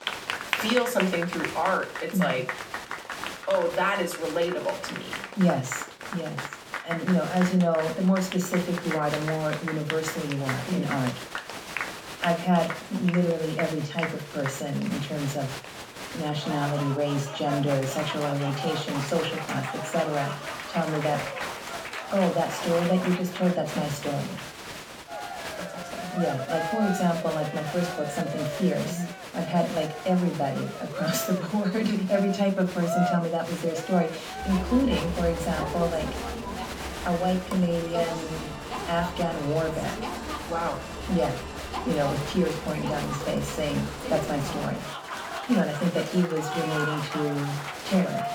feel something through art it's mm-hmm. like oh that is relatable to me yes yes and you know as you know the more specific you are the more universal you are mm-hmm. in art I've had literally every type of person in terms of nationality, race, gender, sexual orientation, social class, etc. tell me that oh that story that you just told that's my story. That's awesome. Yeah, like for example, like my first book Something Fierce. Mm-hmm. I've had like everybody across the board, every type of person tell me that was their story, including for example, like a white Canadian, Afghan war vet. Wow. Yeah. You know, with tears pouring down his face, saying, That's my story. You know, and I think that he was relating to terror.